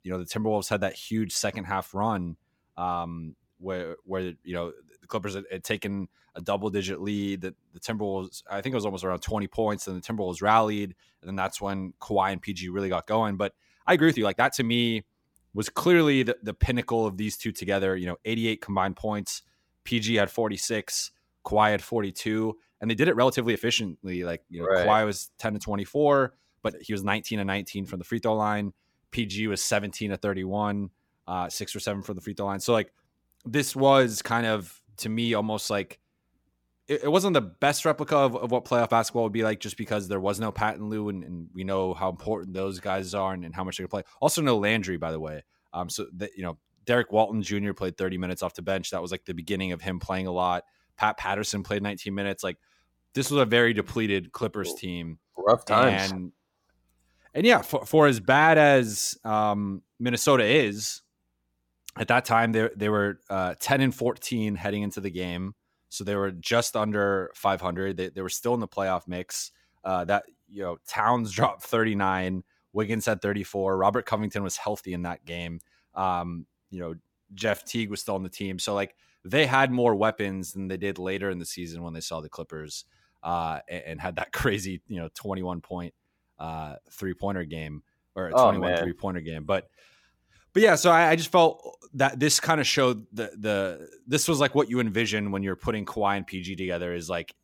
you know the Timberwolves had that huge second half run. Um, where, where you know the Clippers had taken a double digit lead that the Timberwolves I think it was almost around twenty points and the Timberwolves rallied and then that's when Kawhi and PG really got going but I agree with you like that to me was clearly the, the pinnacle of these two together you know eighty eight combined points PG had forty six Kawhi had forty two and they did it relatively efficiently like you know right. Kawhi was ten to twenty four but he was nineteen to nineteen from the free throw line PG was seventeen to thirty one. Uh, six or seven for the free throw line. So, like, this was kind of to me almost like it, it wasn't the best replica of, of what playoff basketball would be like, just because there was no Pat and Lou, and, and we know how important those guys are and, and how much they could play. Also, no Landry, by the way. Um, so that you know, Derek Walton Jr. played thirty minutes off the bench. That was like the beginning of him playing a lot. Pat Patterson played nineteen minutes. Like, this was a very depleted Clippers team. Well, rough times. And, and yeah, for for as bad as um, Minnesota is at that time they, they were uh, 10 and 14 heading into the game so they were just under 500 they, they were still in the playoff mix uh that you know towns dropped 39 wiggins had 34. robert covington was healthy in that game um you know jeff teague was still on the team so like they had more weapons than they did later in the season when they saw the clippers uh and, and had that crazy you know 21 point uh three-pointer game or a 21 oh, three-pointer game but but yeah, so I, I just felt that this kind of showed the the this was like what you envision when you're putting Kawhi and PG together is like